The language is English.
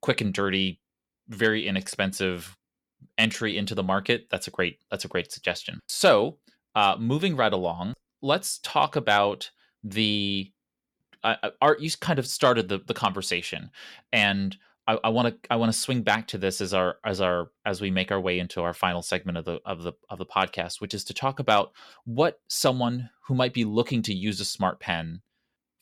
quick and dirty, very inexpensive. Entry into the market. That's a great. That's a great suggestion. So, uh, moving right along, let's talk about the art. Uh, you kind of started the the conversation, and I want to I want to swing back to this as our as our as we make our way into our final segment of the of the of the podcast, which is to talk about what someone who might be looking to use a smart pen